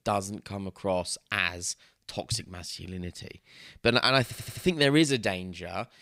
doesn't come across as toxic masculinity but and i think there is a danger